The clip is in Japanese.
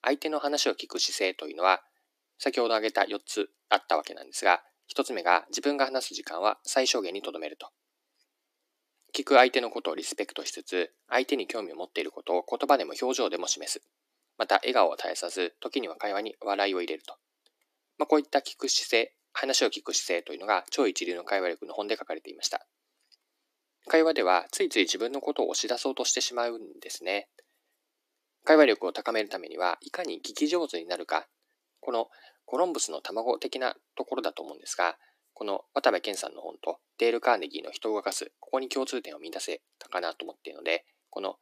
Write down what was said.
相手の話を聞く姿勢というのは、先ほど挙げた四つあったわけなんですが、一つ目が、自分が話す時間は最小限に留めると。聞く相手のことをリスペクトしつつ、相手に興味を持っていることを言葉でも表情でも示す。また、笑顔を絶やさず、時には会話に笑いを入れると。まあ、こういった聞く姿勢、話を聞く姿勢というのが超一流の会話力の本で書かれていました。会話では、ついつい自分のことを押し出そうとしてしまうんですね。会話力を高めるためには、いかに聞き上手になるか。このコロンブスの卵的なところだと思うんですが、この渡部健さんの本とデール・カーネギーの人を動かす、ここに共通点を見出せたかなと思っているので、この